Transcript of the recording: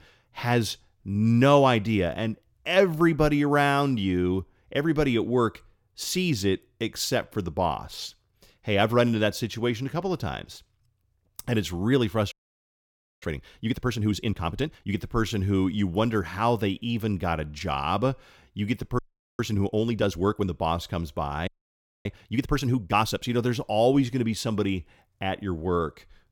has no idea, and everybody around you, everybody at work, sees it except for the boss. Hey, I've run into that situation a couple of times. And it's really frustrating. You get the person who's incompetent. You get the person who you wonder how they even got a job. You get the person who only does work when the boss comes by. You get the person who gossips. You know, there's always going to be somebody at your work